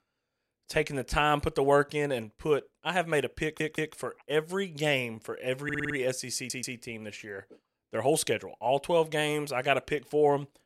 taken the time, put the work in and put, I have made a pick for every game for every SEC team this year, their whole schedule, all 12 games, I got a pick for them.